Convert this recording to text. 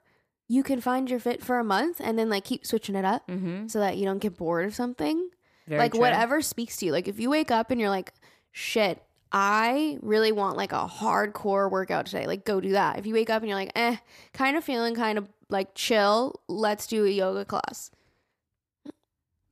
You can find your fit for a month and then like keep switching it up mm-hmm. so that you don't get bored of something. Very like, true. whatever speaks to you. Like, if you wake up and you're like, shit, I really want like a hardcore workout today, like, go do that. If you wake up and you're like, eh, kind of feeling kind of like chill, let's do a yoga class.